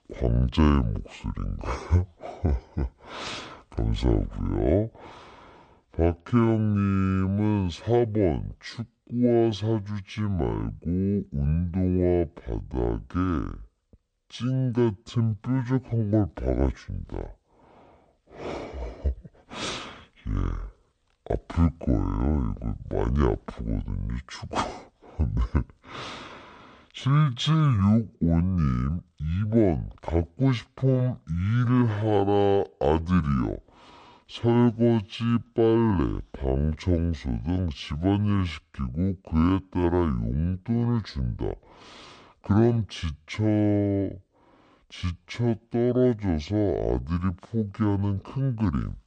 광자의 목소리인가요? 감사하고요 박혜영님은 4번. 축구화 사주지 말고 운동화 바닥에 찐같은 뾰족한 걸 박아준다. 예. 아플 거예요. 이거 많이 아프거든요. 축구. 네. 7765님. 2번. 갖고 싶음 일하라 아들이여. 설거지, 빨래, 방청소 등 집안일 시키고 그에 따라 용돈을 준다. 그럼 지쳐 지쳐 떨어져서 아들이 포기하는 큰 그림.